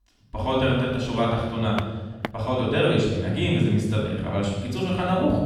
פחות או יותר נותן את השורה התחתונה, פחות או יותר, ויש מנהגים וזה מסתבך. אבל קיצור שולחן ארוך,